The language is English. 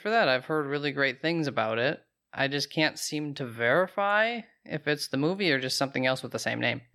for that. I've heard really great things about it. I just can't seem to verify if it's the movie or just something else with the same name